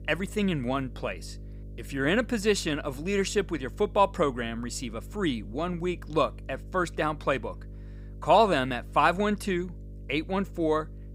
everything in one place. If you're in a position of leadership with your football program, receive a free one week look at First Down Playbook. Call them at 512